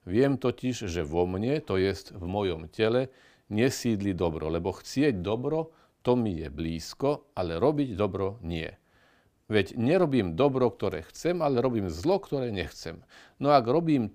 Viem totiž, že vo mne, to jest v mojom tele, nesídli dobro, lebo chcieť dobro, to mi je blízko, ale robiť dobro nie. Veď nerobím dobro, ktoré chcem, ale robím zlo, ktoré nechcem. No ak robím